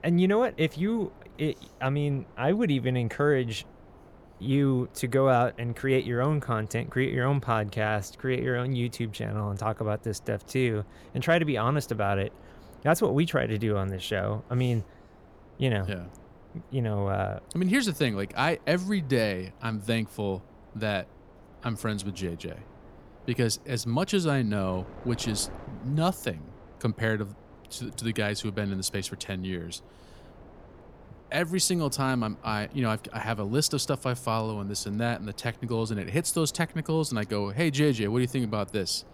And you know what? If you, it, I mean, I would even encourage you to go out and create your own content create your own podcast create your own YouTube channel and talk about this stuff too and try to be honest about it that's what we try to do on this show I mean you know yeah. you know uh I mean here's the thing like I every day I'm thankful that I'm friends with JJ because as much as I know which is nothing compared to, to the guys who have been in the space for 10 years, Every single time i I you know I've, I have a list of stuff I follow and this and that and the technicals and it hits those technicals and I go, hey JJ, what do you think about this?